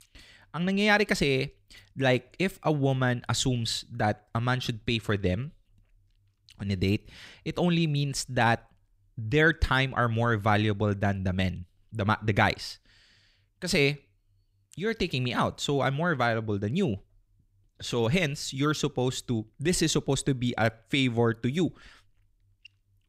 Ang nangyayari kasi, like if a woman assumes that a man should pay for them on a date, it only means that their time are more valuable than the men, the, the guys. Kasi, you're taking me out, so I'm more valuable than you. So hence, you're supposed to, this is supposed to be a favor to you.